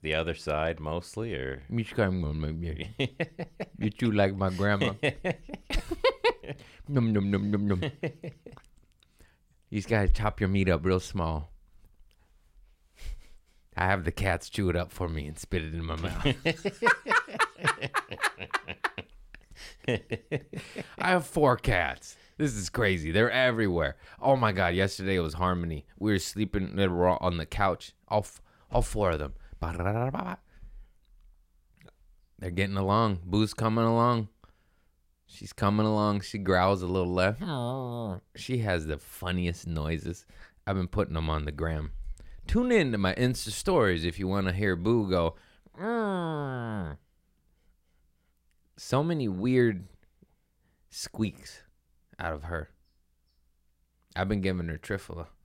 the other side mostly or? you chew like my grandma. num, num, num, num, num. you nom. gotta chop your meat up real small. I have the cats chew it up for me and spit it in my mouth. I have four cats. This is crazy. They're everywhere. Oh my god! Yesterday it was harmony. We were sleeping were on the couch. All, f- all four of them. They're getting along. Boo's coming along. She's coming along. She growls a little left. She has the funniest noises. I've been putting them on the gram. Tune in to my Insta stories if you want to hear Boo go. Mm. So many weird squeaks out of her. I've been giving her trifla